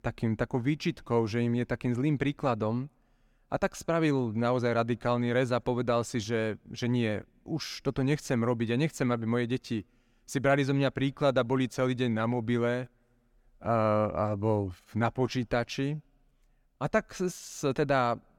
takým, takou výčitkou, že im je takým zlým príkladom. A tak spravil naozaj radikálny rez a povedal si, že, že nie, už toto nechcem robiť a nechcem, aby moje deti si brali zo mňa príklad a boli celý deň na mobile a, alebo na počítači. A tak sa teda